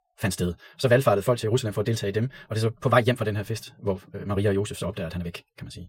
fandt sted. Så valgfattede folk til Jerusalem for at deltage i dem, og det er så på vej hjem fra den her fest, hvor øh, Maria og Josef så opdager, at han er væk, kan man sige.